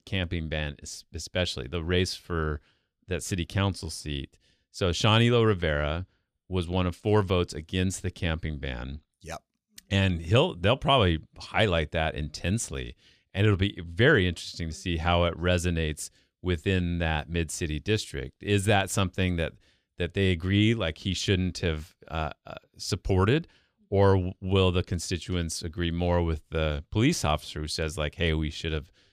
camping ban, especially the race for that city council seat. So Shawn Rivera was one of four votes against the camping ban. Yep. And he'll they'll probably highlight that intensely and it'll be very interesting to see how it resonates within that mid-city district is that something that, that they agree like he shouldn't have uh, uh, supported or will the constituents agree more with the police officer who says like hey we should have